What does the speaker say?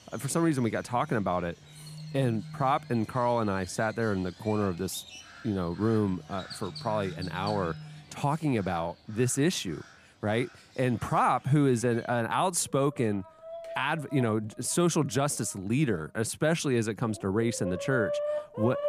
for some reason we got talking about it. And Prop and Carl and I sat there in the corner of this. You know, room uh, for probably an hour talking about this issue, right? And Prop, who is an, an outspoken, ad, you know, social justice leader, especially as it comes to race in the church. What